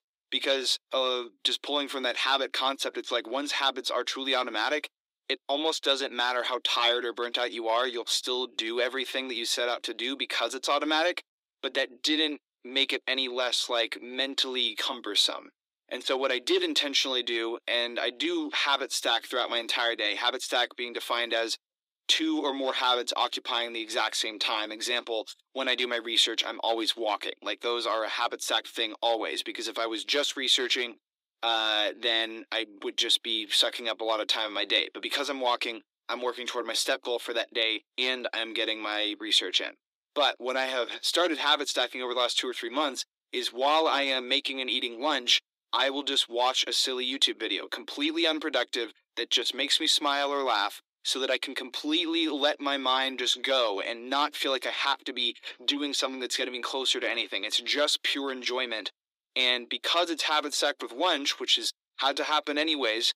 Because of just pulling from that habit concept, it's like once habits are truly automatic, it almost doesn't matter how tired or burnt out you are, you'll still do everything that you set out to do because it's automatic. But that didn't make it any less like mentally cumbersome. And so, what I did intentionally do, and I do habit stack throughout my entire day, habit stack being defined as Two or more habits occupying the exact same time. Example, when I do my research, I'm always walking. Like those are a habit stack thing always, because if I was just researching, uh, then I would just be sucking up a lot of time in my day. But because I'm walking, I'm working toward my step goal for that day and I'm getting my research in. But when I have started habit stacking over the last two or three months, is while I am making and eating lunch, I will just watch a silly YouTube video completely unproductive that just makes me smile or laugh. So, that I can completely let my mind just go and not feel like I have to be doing something that's getting me closer to anything. It's just pure enjoyment. And because it's habit stacked with lunch, which has had to happen anyways,